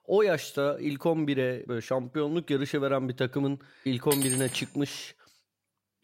O yaşta ilk 11'e böyle şampiyonluk yarışı veren bir takımın ilk 11'ine çıkmış